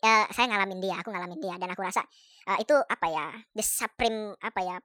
uh, Saya ngalamin dia Aku ngalamin hmm. dia Dan aku rasa uh, Itu apa ya The supreme Apa ya